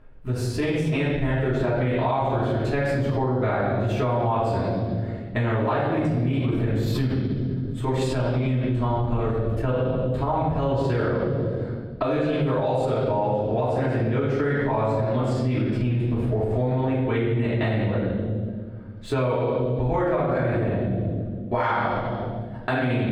the saints and panthers have made offers for texan's quarterback deshaun watson and are likely to meet with him soon sources tell me and tom pellicero other teams are also involved watson has a no trade clause and wants to meet with teams before formally waving it anywhere so before we talk about anything wow i mean